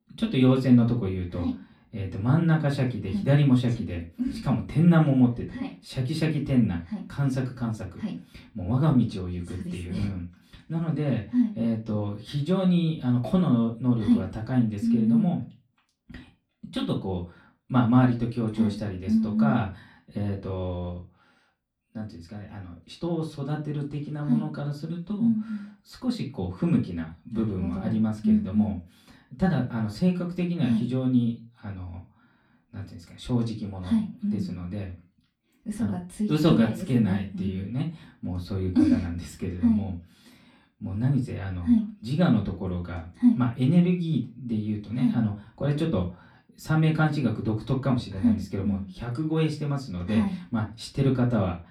ちょっと要精のとこ言うと,、はいえー、と真ん中シャキで左もシャキで、はい、しかも天南も持っててシャキシャキ天南、はいはい、観察観察、はい、もう我が道を行くっていう,う、ねうん、なので、はいえー、と非常にあの,子の能力は高いんですけれども、はいうん、ちょっとこうまあ、周りと協調したりですとか、はいうんうんえー、と人を育てる的なものからすると、はいうんうん、少しこう不向きな部分もありますけれどもど、うんうん、ただあの性格的には非常に正直者ですので嘘がつけないという,、ね、もうそういう方なんですけれども, 、はい、もう何せあの、はい、自我のところが、はいまあ、エネルギーで言うとね、はい、あのこれちょっと。三名監視学独特かもしれないんですけども、はいうん、100超えしてますので、はいまあ、知ってる方は、は